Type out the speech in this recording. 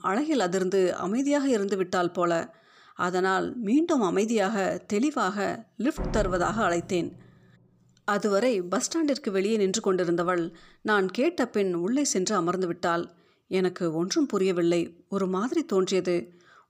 அழகில் அதிர்ந்து அமைதியாக இருந்து போல அதனால் மீண்டும் அமைதியாக தெளிவாக லிஃப்ட் தருவதாக அழைத்தேன் அதுவரை பஸ் ஸ்டாண்டிற்கு வெளியே நின்று கொண்டிருந்தவள் நான் கேட்ட பெண் உள்ளே சென்று அமர்ந்து விட்டாள் எனக்கு ஒன்றும் புரியவில்லை ஒரு மாதிரி தோன்றியது